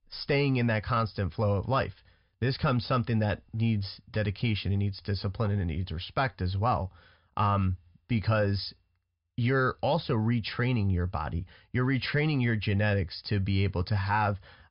staying in that constant flow of life. This comes something that needs dedication, it needs discipline, and it needs respect as well. Um, because you're also retraining your body, you're retraining your genetics to be able to have